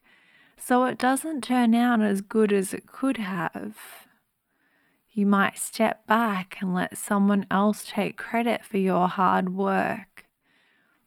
so it doesn't turn out as good as it could have. You might step back and let someone else take credit for your hard work.